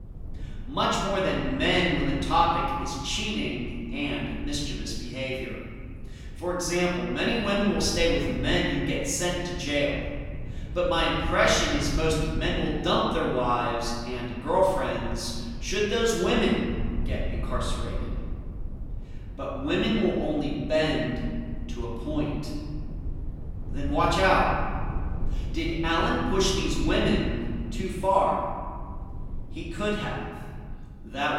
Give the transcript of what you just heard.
much more than men when the topic is cheating and mischievous behavior. For example, many women will stay with men who get sent to jail. But my impression is most men will dump their wives and girlfriends should those women get incarcerated. But women will only bend to a point. Then watch out. Did Allen push these women too far? He could have. That